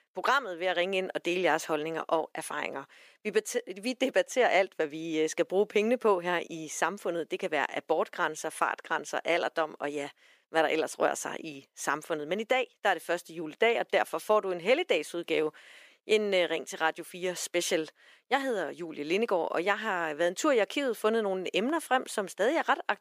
programmet ved at ringe ind og dele jeres holdninger og erfaringer. Vi debatterer alt, hvad vi skal bruge penge på her i samfundet. Det kan være abortgrænser, fartgrænser, alderdom og ja hvad der ellers rører sig i samfundet. Men i dag, der er det første juledag, og derfor får du en helligdagsudgave en uh, ring til Radio 4 Special. Jeg hedder Julie Lindegård, og jeg har været en tur i arkivet fundet nogle emner frem, som stadig er ret